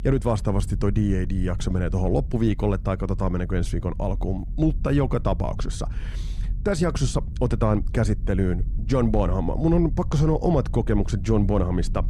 Ja nyt vastaavasti toi DAD-jakso menee tuohon loppuviikolle, tai katsotaan meneekö ensi viikon alkuun, mutta joka tapauksessa. Tässä jaksossa otetaan käsittelyyn John Bonham. Mun on pakko sanoa omat kokemukset John Bonhamista.